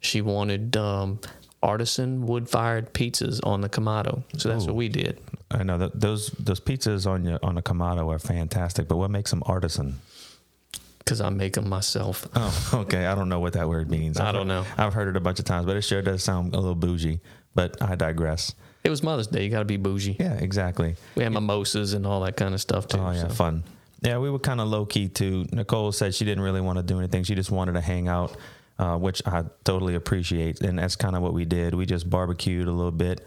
she wanted um, artisan wood fired pizzas on the Kamado. So that's Ooh. what we did. I know that those those pizzas on your on a kamado are fantastic, but what makes them artisan? Because I make them myself. Oh, okay. I don't know what that word means. I've I don't heard, know. I've heard it a bunch of times, but it sure does sound a little bougie. But I digress. It was Mother's Day. You got to be bougie. Yeah, exactly. We had it, mimosas and all that kind of stuff too. Oh, yeah, so. fun. Yeah, we were kind of low key too. Nicole said she didn't really want to do anything. She just wanted to hang out, uh, which I totally appreciate, and that's kind of what we did. We just barbecued a little bit.